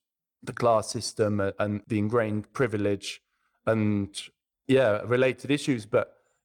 the class system and, and the ingrained privilege and yeah related issues but